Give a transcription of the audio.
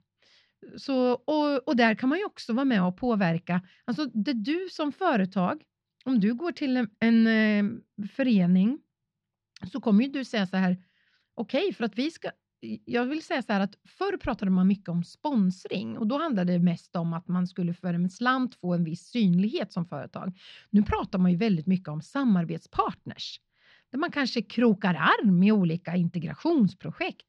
Så, och, och där kan man ju också vara med och påverka. Alltså det du som företag, om du går till en, en eh, förening så kommer ju du säga så här. Okej, okay, för att vi ska. Jag vill säga så här att förr pratade man mycket om sponsring och då handlade det mest om att man skulle för en slant få en viss synlighet som företag. Nu pratar man ju väldigt mycket om samarbetspartners. Man kanske krokar arm i olika integrationsprojekt.